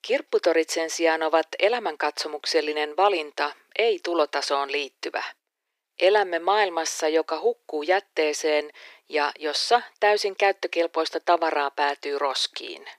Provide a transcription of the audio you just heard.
Kirpputorit sen sijaan ovat elämänkatsomuksellinen valinta, ei tulotasoon liittyvä. Elämme maailmassa, joka hukkuu jätteeseen ja jossa täysin käyttökelpoista tavaraa päätyy roskiin.